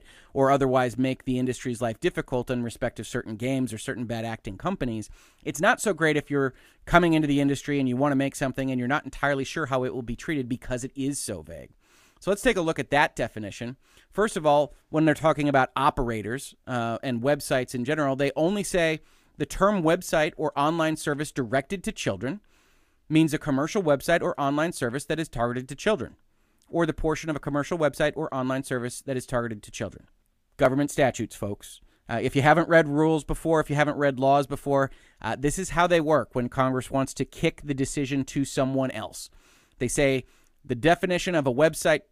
or otherwise make the industry's life difficult in respect of certain games or certain bad acting companies. It's not so great if you're coming into the industry and you want to make something and you're not entirely sure how it will be treated because it is so vague. So let's take a look at that definition. First of all, when they're talking about operators uh, and websites in general, they only say the term website or online service directed to children means a commercial website or online service that is targeted to children, or the portion of a commercial website or online service that is targeted to children. Government statutes, folks. Uh, if you haven't read rules before, if you haven't read laws before, uh, this is how they work when Congress wants to kick the decision to someone else. They say, the definition of a website